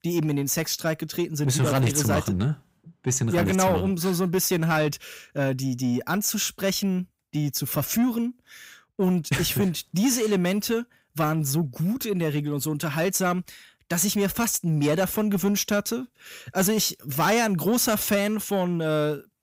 die eben in den Sexstreik getreten sind. ein bisschen, zu machen, ne? bisschen ja, genau, zu machen, ne? Ja, genau, um so, so ein bisschen halt äh, die, die anzusprechen die zu verführen und ich finde, diese Elemente waren so gut in der Regel und so unterhaltsam, dass ich mir fast mehr davon gewünscht hatte. Also ich war ja ein großer Fan von